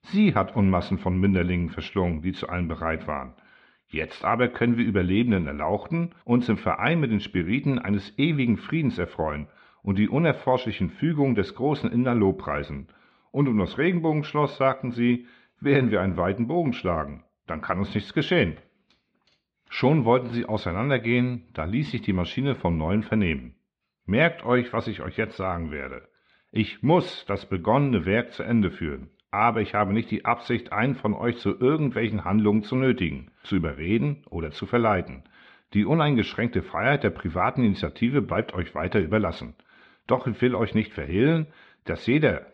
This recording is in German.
Sie hat Unmassen von Minderlingen verschlungen, die zu allem bereit waren.« Jetzt aber können wir Überlebenden erlauchten, uns im Verein mit den Spiriten eines ewigen Friedens erfreuen und die unerforschlichen Fügungen des großen der preisen. Und um das Regenbogenschloss, sagten sie, werden wir einen weiten Bogen schlagen. Dann kann uns nichts geschehen. Schon wollten sie auseinandergehen, da ließ sich die Maschine vom Neuen vernehmen. Merkt euch, was ich euch jetzt sagen werde. Ich muss das begonnene Werk zu Ende führen. Aber ich habe nicht die Absicht, einen von euch zu irgendwelchen Handlungen zu nötigen, zu überreden oder zu verleiten. Die uneingeschränkte Freiheit der privaten Initiative bleibt euch weiter überlassen. Doch ich will euch nicht verhehlen, dass jeder,